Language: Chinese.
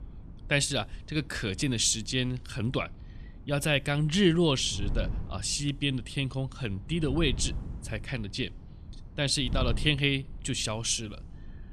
，但是啊这个可见的时间很短，要在刚日落时的啊西边的天空很低的位置才看得见，但是一到了天黑就消失